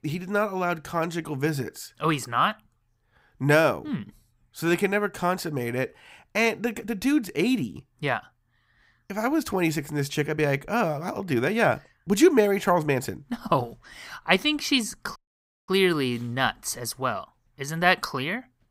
he did not allow conjugal visits. Oh, he's not? No. Hmm. So they can never consummate it. And the, the dude's 80. Yeah. If I was 26 and this chick I'd be like, "Oh, I'll do that." Yeah. Would you marry Charles Manson? No. I think she's clearly nuts as well. Isn't that clear?